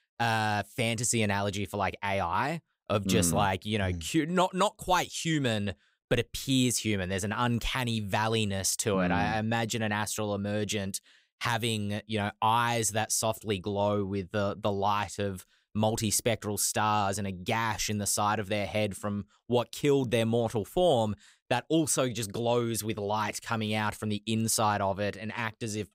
uh, fantasy analogy for like AI of just mm. like you know, mm. cu- not not quite human, but appears human. There's an uncanny valiness to it. Mm. I imagine an astral emergent having you know eyes that softly glow with the, the light of multispectral stars and a gash in the side of their head from what killed their mortal form that also just glows with light coming out from the inside of it, and act as if